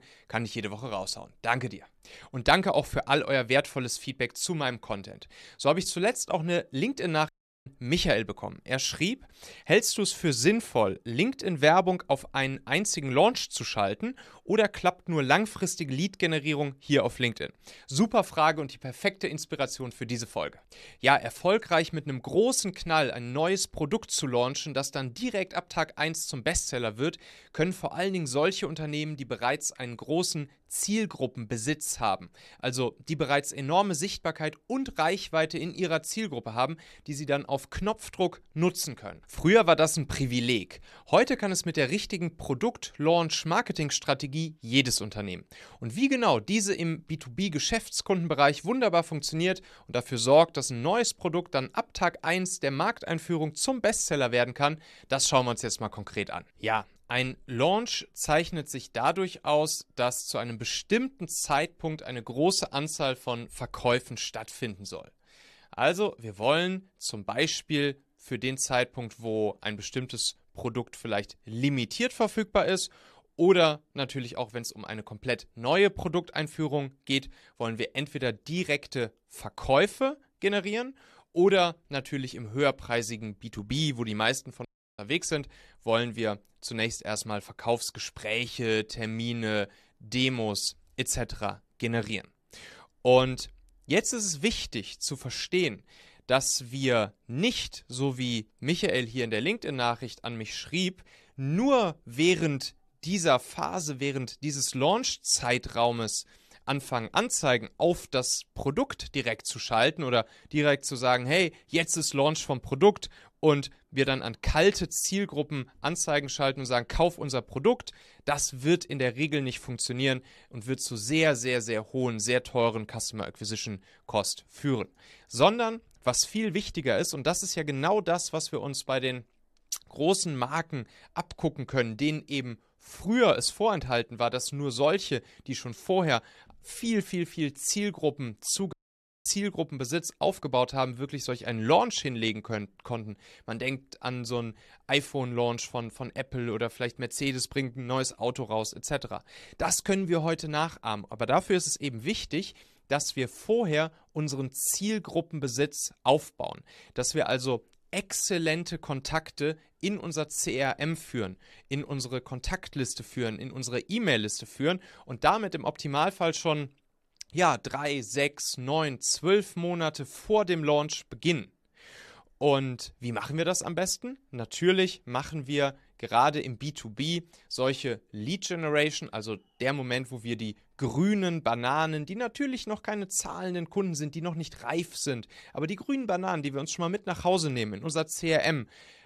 kann ich jede Woche raushauen. Danke dir. Und danke auch für all euer wertvolles Feedback zu meinem Content. So habe ich zuletzt auch eine LinkedIn-Nachricht Michael bekommen. Er schrieb, hältst du es für sinnvoll, LinkedIn-Werbung auf einen einzigen Launch zu schalten oder klappt nur langfristige Lead-Generierung hier auf LinkedIn? Super Frage und die perfekte Inspiration für diese Folge. Ja, erfolgreich mit einem großen Knall ein neues Produkt zu launchen, das dann direkt ab Tag 1 zum Bestseller wird, können vor allen Dingen solche Unternehmen, die bereits einen großen Zielgruppenbesitz haben. Also die bereits enorme Sichtbarkeit und Reichweite in ihrer Zielgruppe haben, die sie dann auf Knopfdruck nutzen können. Früher war das ein Privileg. Heute kann es mit der richtigen Produkt-Launch-Marketing-Strategie jedes Unternehmen. Und wie genau diese im B2B-Geschäftskundenbereich wunderbar funktioniert und dafür sorgt, dass ein neues Produkt dann ab Tag 1 der Markteinführung zum Bestseller werden kann, das schauen wir uns jetzt mal konkret an. Ja. Ein Launch zeichnet sich dadurch aus, dass zu einem bestimmten Zeitpunkt eine große Anzahl von Verkäufen stattfinden soll. Also wir wollen zum Beispiel für den Zeitpunkt, wo ein bestimmtes Produkt vielleicht limitiert verfügbar ist, oder natürlich auch, wenn es um eine komplett neue Produkteinführung geht, wollen wir entweder direkte Verkäufe generieren. Oder natürlich im höherpreisigen B2B, wo die meisten von unterwegs sind, wollen wir zunächst erstmal Verkaufsgespräche, Termine, Demos etc. generieren. Und jetzt ist es wichtig zu verstehen, dass wir nicht, so wie Michael hier in der LinkedIn-Nachricht an mich schrieb, nur während dieser Phase, während dieses Launch-Zeitraumes, Anfangen, Anzeigen auf das Produkt direkt zu schalten oder direkt zu sagen: Hey, jetzt ist Launch vom Produkt, und wir dann an kalte Zielgruppen Anzeigen schalten und sagen: Kauf unser Produkt. Das wird in der Regel nicht funktionieren und wird zu sehr, sehr, sehr hohen, sehr teuren Customer Acquisition Cost führen. Sondern, was viel wichtiger ist, und das ist ja genau das, was wir uns bei den großen Marken abgucken können, denen eben früher es vorenthalten war, dass nur solche, die schon vorher. Viel, viel, viel Zielgruppenzugang, Zielgruppenbesitz aufgebaut haben, wirklich solch einen Launch hinlegen können, konnten. Man denkt an so einen iPhone-Launch von, von Apple oder vielleicht Mercedes bringt ein neues Auto raus, etc. Das können wir heute nachahmen. Aber dafür ist es eben wichtig, dass wir vorher unseren Zielgruppenbesitz aufbauen. Dass wir also exzellente Kontakte in unser CRM führen, in unsere Kontaktliste führen, in unsere E-Mail-Liste führen und damit im Optimalfall schon ja 3, sechs, neun, zwölf Monate vor dem Launch beginnen. Und wie machen wir das am besten? Natürlich machen wir, Gerade im B2B solche Lead Generation, also der Moment, wo wir die grünen Bananen, die natürlich noch keine zahlenden Kunden sind, die noch nicht reif sind, aber die grünen Bananen, die wir uns schon mal mit nach Hause nehmen, in unser CRM,